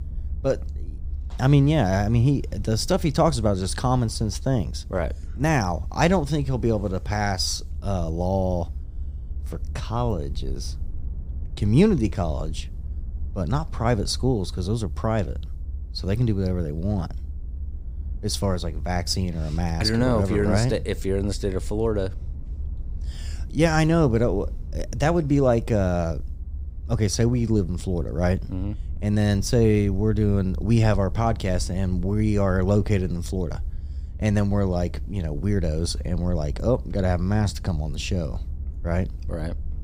but I mean, yeah. I mean, he—the stuff he talks about is just common sense things. Right now, I don't think he'll be able to pass a uh, law for colleges, community college, but not private schools because those are private, so they can do whatever they want. As far as like a vaccine or a mask, I don't know or whatever, if, you're in right? the sta- if you're in the state of Florida. Yeah, I know, but w- that would be like, uh, okay, say we live in Florida, right? Mm-hmm. And then say we're doing, we have our podcast and we are located in Florida. And then we're like, you know, weirdos. And we're like, oh, got to have a mask to come on the show. Right? Right.